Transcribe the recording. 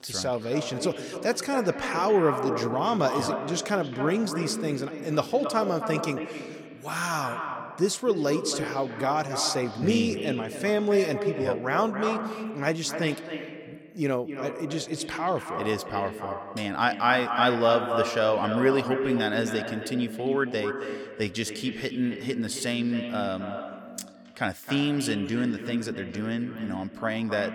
to right. salvation. So that's kind of the power of the drama, is yep. it just kind of brings these things. And, and the whole time I'm thinking, wow, this relates to how God has saved me, me and my family and people yep. around me. And I just think you know it just it's powerful it is powerful man I, I i love the show i'm really hoping that as they continue forward they they just keep hitting hitting the same um kind of themes and doing the things that they're doing you know i'm praying